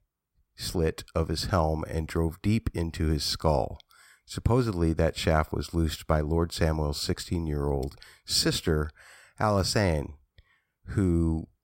slit of his helm and drove deep into his skull? Supposedly that shaft was loosed by Lord Samuel's 16-year-old sister, Alice anne who